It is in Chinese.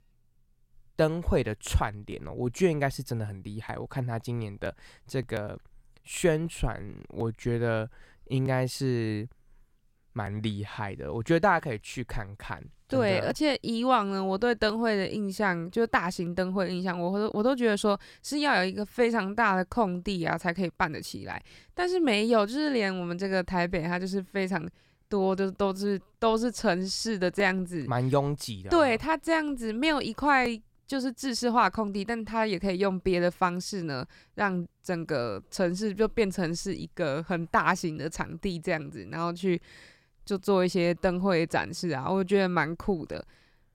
灯会的串联哦，我觉得应该是真的很厉害。我看他今年的这个宣传，我觉得应该是。蛮厉害的，我觉得大家可以去看看。对，而且以往呢，我对灯会的印象，就是大型灯会的印象，我都我都觉得说是要有一个非常大的空地啊，才可以办得起来。但是没有，就是连我们这个台北，它就是非常多，就是都是都是城市的这样子，蛮拥挤的、啊。对，它这样子没有一块就是制式化空地，但它也可以用别的方式呢，让整个城市就变成是一个很大型的场地这样子，然后去。就做一些灯会展示啊，我觉得蛮酷的